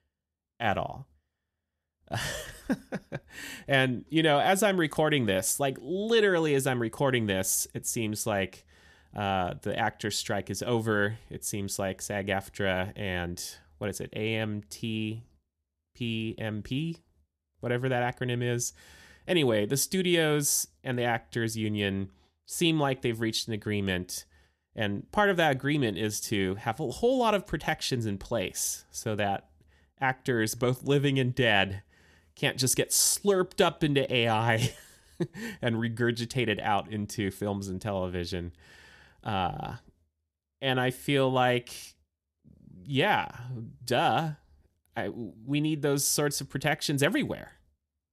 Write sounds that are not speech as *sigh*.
At all, *laughs* and you know, as I'm recording this, like literally as I'm recording this, it seems like uh, the actor strike is over. It seems like SAG-AFTRA and what is it, AMT, PMP, whatever that acronym is. Anyway, the studios and the actors' union seem like they've reached an agreement, and part of that agreement is to have a whole lot of protections in place so that actors both living and dead can't just get slurped up into ai *laughs* and regurgitated out into films and television uh, and i feel like yeah duh I, we need those sorts of protections everywhere